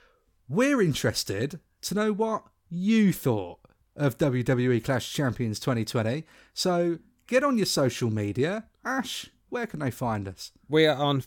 we're interested to know what you thought of WWE Clash Champions Twenty Twenty, so get on your social media. Ash, where can they find us? We are on